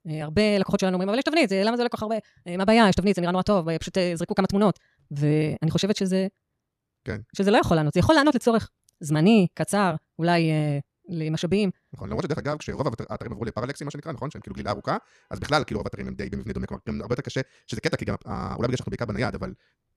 הרבה לקוחות שלנו אומרים, אבל יש תבנית, זה, למה זה לא כל כך הרבה? Uh, מה הבעיה? יש תבנית, זה נראה נורא טוב, uh, פשוט uh, זרקו כמה תמונות. ואני חושבת שזה... כן. שזה לא יכול לענות. זה יכול לענות לצורך זמני, קצר, אולי uh, למשאבים. נכון, למרות שדרך אגב, כשרוב האתרים עברו לפרלקסים, מה שנקרא, נכון? שהם כאילו גלילה ארוכה, אז בכלל, כאילו, רוב האתרים הם די במבנה דומה, כלומר, גם הרבה יותר קשה, שזה קטע, כי גם, אולי בגלל שאנחנו בעיקר בנייד, אבל